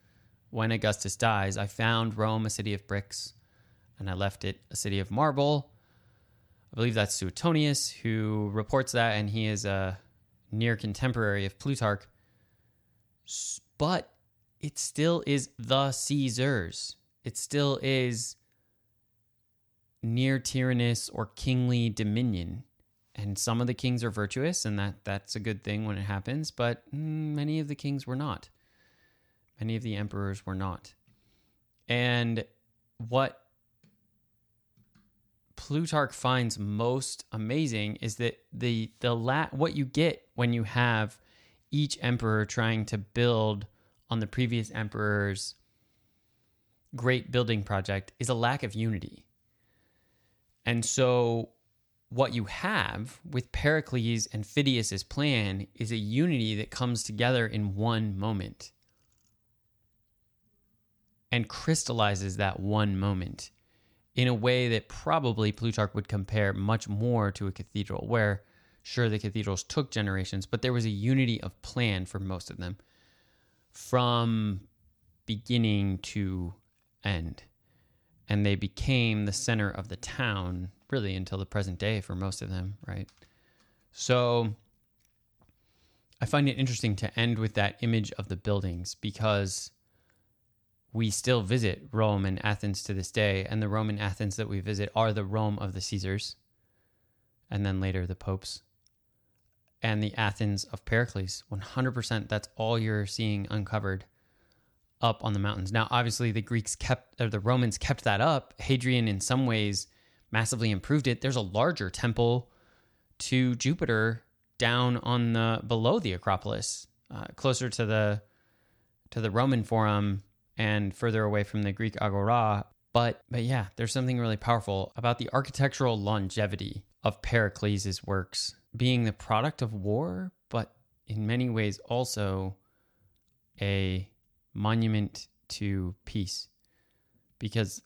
when Augustus dies I found Rome a city of bricks and I left it a city of marble. I believe that's Suetonius who reports that, and he is a near contemporary of Plutarch. But it still is the Caesars. It still is near tyrannous or kingly dominion. And some of the kings are virtuous, and that, that's a good thing when it happens, but many of the kings were not. Many of the emperors were not. And what Plutarch finds most amazing is that the, the la- what you get when you have each emperor trying to build on the previous emperor's great building project is a lack of unity. And so, what you have with Pericles and Phidias' plan is a unity that comes together in one moment and crystallizes that one moment. In a way that probably Plutarch would compare much more to a cathedral, where sure the cathedrals took generations, but there was a unity of plan for most of them from beginning to end. And they became the center of the town, really, until the present day for most of them, right? So I find it interesting to end with that image of the buildings because we still visit rome and athens to this day and the roman athens that we visit are the rome of the caesars and then later the popes and the athens of pericles 100% that's all you're seeing uncovered up on the mountains now obviously the greeks kept or the romans kept that up hadrian in some ways massively improved it there's a larger temple to jupiter down on the, below the acropolis uh, closer to the to the roman forum and further away from the Greek agora. But, but yeah, there's something really powerful about the architectural longevity of Pericles' works being the product of war, but in many ways also a monument to peace. Because